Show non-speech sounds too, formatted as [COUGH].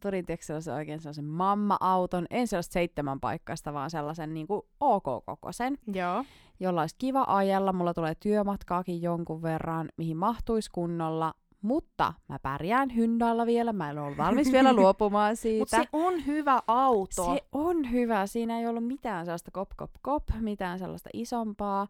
se olisi oikein sellaisen mamma-auton, en sellaista seitsemän paikkaista, vaan sellaisen niin kuin OK-kokoisen, jolla olisi kiva ajella, mulla tulee työmatkaakin jonkun verran, mihin mahtuisi kunnolla mutta mä pärjään hyndalla vielä, mä en ole ollut valmis vielä luopumaan siitä. [HYSY] Mut se on hyvä auto. Se on hyvä, siinä ei ollut mitään sellaista kop kop kop, mitään sellaista isompaa.